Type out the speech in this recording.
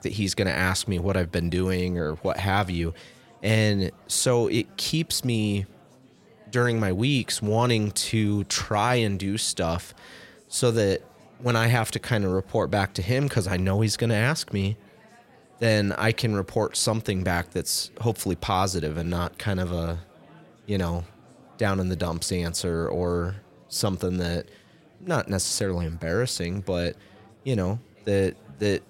that he's going to ask me what I've been doing or what have you. And so it keeps me during my weeks wanting to try and do stuff so that when i have to kind of report back to him cuz i know he's going to ask me then i can report something back that's hopefully positive and not kind of a you know down in the dumps answer or something that not necessarily embarrassing but you know that that